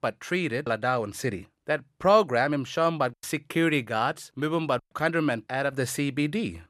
but treated La like Darwin City. That program is shown by security guards, moving by countrymen out of the CBD.